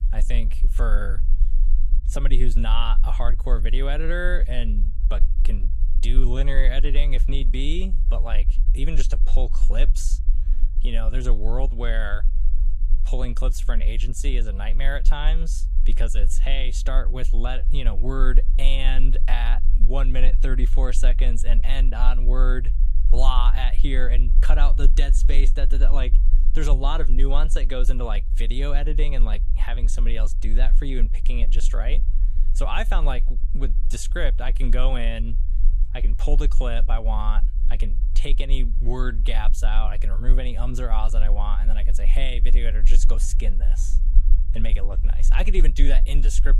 I think for somebody who's not a hardcore video editor and but can do linear editing if need be, but like even just to pull clips, you know, there's a world where pulling clips for an agency is a nightmare at times because it's hey start with let you know word and at one minute thirty four seconds and end on word blah at here and cut out the dead space that, that that like there's a lot of nuance that goes into like video editing and like having somebody else do that for you and picking it just right. So I found like with Descript I can go in i can pull the clip i want i can take any word gaps out i can remove any ums or ahs that i want and then i can say hey video editor just go skin this and make it look nice i could even do that in